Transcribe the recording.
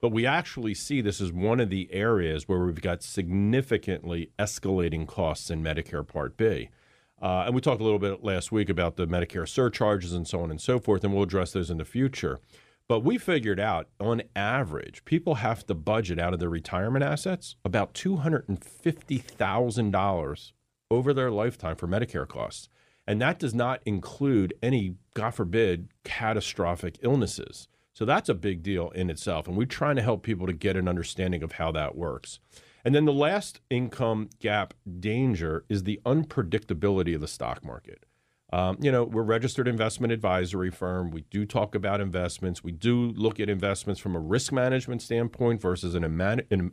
but we actually see this is one of the areas where we've got significantly escalating costs in medicare part b uh, and we talked a little bit last week about the Medicare surcharges and so on and so forth, and we'll address those in the future. But we figured out, on average, people have to budget out of their retirement assets about $250,000 over their lifetime for Medicare costs. And that does not include any, God forbid, catastrophic illnesses. So that's a big deal in itself. And we're trying to help people to get an understanding of how that works and then the last income gap danger is the unpredictability of the stock market um, you know we're a registered investment advisory firm we do talk about investments we do look at investments from a risk management standpoint versus an Im-